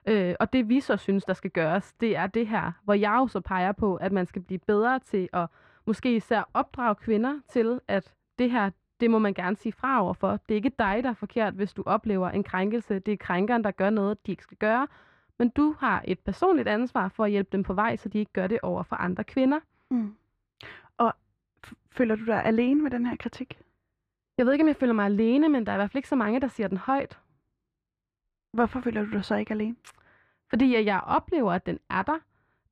Øh, og det vi så synes, der skal gøres, det er det her, hvor jeg jo så peger på, at man skal blive bedre til at måske især opdrage kvinder til, at det her det må man gerne sige fra overfor. Det er ikke dig, der er forkert, hvis du oplever en krænkelse. Det er krænkeren, der gør noget, de ikke skal gøre. Men du har et personligt ansvar for at hjælpe dem på vej, så de ikke gør det over for andre kvinder. Mm. Og føler du dig alene med den her kritik? Jeg ved ikke, om jeg føler mig alene, men der er i hvert fald ikke så mange, der siger den højt. Hvorfor føler du dig så ikke alene? Fordi jeg oplever, at den er der.